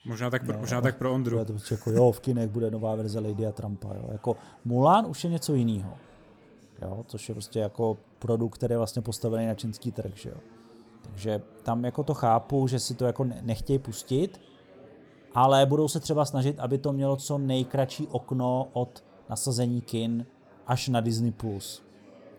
Možná tak pro, jo, možná tak pro Ondru. To prostě jako, jo, v kinech bude nová verze Lady a Trumpa, jo. Jako Mulán už je něco jiného. jo, což je prostě jako produkt, který je vlastně postavený na čínský trh, že jo. Takže tam jako to chápu, že si to jako nechtějí pustit, ale budou se třeba snažit, aby to mělo co nejkratší okno od nasazení kin až na Disney+, Plus,